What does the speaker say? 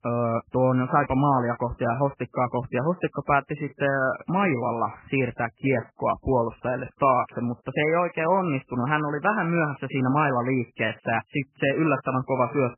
tuo on saipa maalia kohti ja hostikkaa kohti. hostikka päätti sitten mailalla siirtää kiekkoa puolustajalle taakse, mutta se ei oikein onnistunut. Hän oli vähän myöhässä siinä mailaliikkeessä ja sitten se yllättävän kova